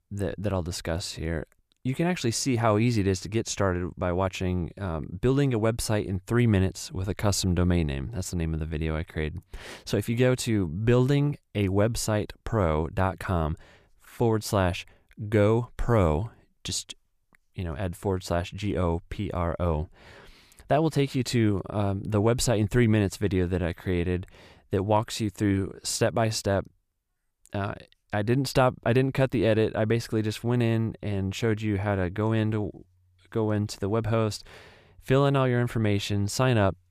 that that I'll discuss here you can actually see how easy it is to get started by watching um, building a website in three minutes with a custom domain name that's the name of the video i created so if you go to buildingawebsitepro.com forward slash go pro just you know add forward slash g-o-p-r-o that will take you to um, the website in three minutes video that i created that walks you through step by step i didn't stop i didn't cut the edit i basically just went in and showed you how to go into, go into the web host fill in all your information sign up